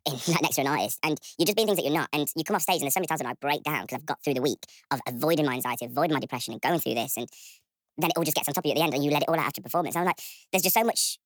in like next to an artist. And you're just being things that you're not. And you come off stage and there's so many times when I break down because I've got through the week of avoiding my anxiety avoiding my depression and going through this and then it all just gets on top of you at the end and you let it all out after a performance i'm like there's just so much